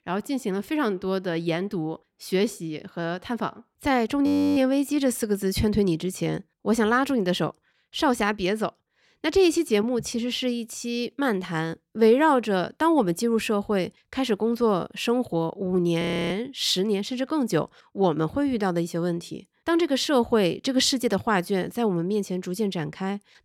然后进行了非常多的研读、学习和探访。在“中年危机”这四个字劝退你之前，我想拉住你的手，少侠别走。那这一期节目其实是一期漫谈，围绕着当我们进入社会开始工作生活五年、十年甚至更久，我们会遇到的一些问题。当这个社会、这个世界的画卷在我们面前逐渐展开